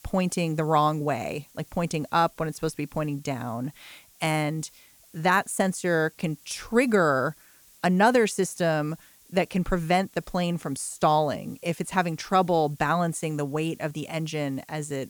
pointing the wrong way, like pointing up when it's supposed to be pointing down. And that sensor can trigger another system that can prevent the plane from stalling if it's having trouble balancing the weight of the engine as it.